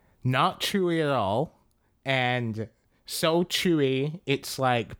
not chewy at all and so chewy it's like